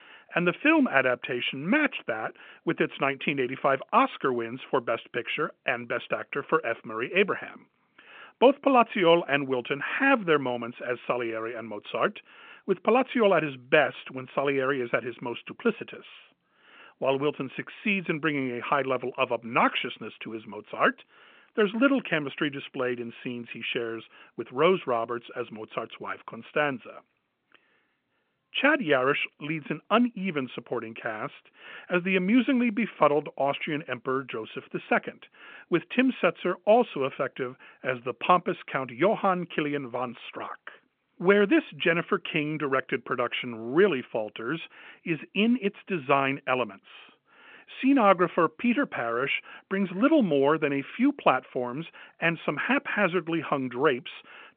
and the film adaptation matched that with its 1985 Oscar wins for Best Picture and Best Actor for F. Murray Abraham. Both Palazziol and Wilton have their moments as Salieri and Mozart, with Palazziol at his best when Salieri is at his most duplicitous. While Wilton succeeds in bringing a high level of obnoxiousness to his Mozart, there's little chemistry displayed in scenes he shares with Rose Roberts as Mozart's wife Constanza. Chad Yarish leads an uneven supporting cast as the amusingly befuddled Austrian Emperor Joseph II, with Tim Setzer also effective as the pompous Count Johann Kilian von Strach. Where this Jennifer King directed production really falters is in its design elements. Scenographer Peter Parrish brings little more than a few platforms and some haphazardly hung drapes